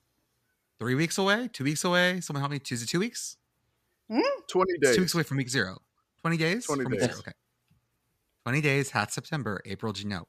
three weeks away, two weeks away. Someone help me. to two weeks. Hmm? Twenty it's days. Two weeks away from week zero. Twenty days. Twenty from week days. Zero. Okay. 20 days, half September, April, you no,